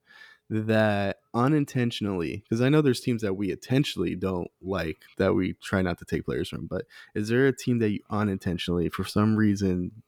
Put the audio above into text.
that unintentionally, because I know there's teams that we intentionally don't like that we try not to take players from, but is there a team that you unintentionally, for some reason,